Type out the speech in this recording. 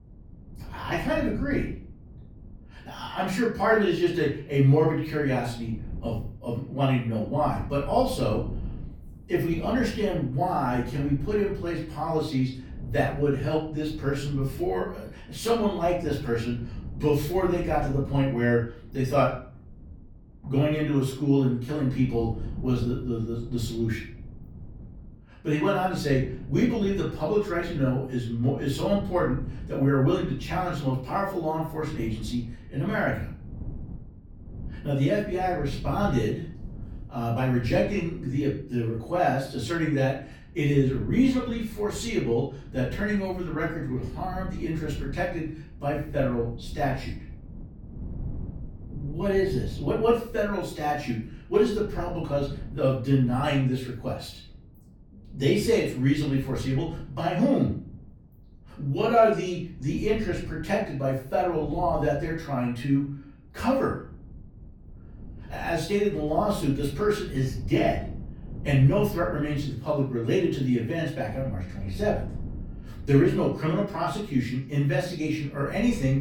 I kind of agree. Now, I'm sure part of it is just a, a morbid curiosity of, of wanting to know why, but also if we understand why can we put in place policies that would help this person before uh, someone like this person before they got to the point where they thought going into a school and killing people was the the the, the solution but he went on to say we believe the public's right to know is, mo- is so important that we are willing to challenge the most powerful law enforcement agency in america now the fbi responded uh, by rejecting the the request, asserting that it is reasonably foreseeable that turning over the record would harm the interest protected by federal statute. what is this? what What federal statute? what is the problem? cause of denying this request? They say it's reasonably foreseeable. By whom? What are the the interests protected by federal law that they're trying to cover? As stated in the lawsuit, this person is dead, and no threat remains to the public related to the events back on March 27th. There is no criminal prosecution, investigation, or anything